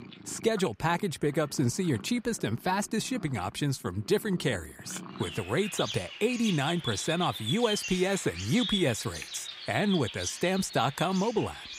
Schedule package pickups and see your cheapest and fastest shipping options from different carriers. With rates up to 89% off USPS and UPS rates. And with the Stamps.com mobile app,